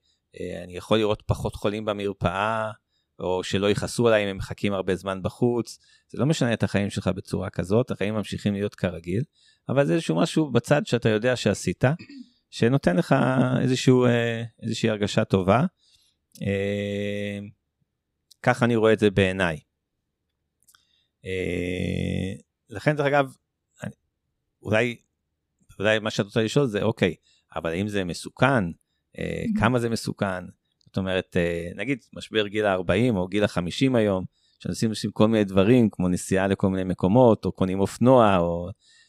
יכול לראות פחות חולים במרפאה, או שלא יכעסו עליי אם הם מחכים הרבה זמן בחוץ. זה לא משנה את החיים שלך בצורה כזאת, החיים ממשיכים להיות כרגיל, אבל זה איזשהו משהו בצד שאתה יודע שעשית, שנותן לך איזשהו... איזושהי הרגשה טובה. אה... כך אני רואה את זה בעיניי. Uh, לכן, דרך אגב, אני, אולי, אולי מה שאת רוצה לשאול זה, אוקיי, אבל האם זה מסוכן? Uh, mm-hmm. כמה זה מסוכן? זאת אומרת, uh, נגיד, משבר גיל ה-40 או גיל ה-50 היום, שאנשים עושים כל מיני דברים, כמו נסיעה לכל מיני מקומות, או קונים אופנוע, או...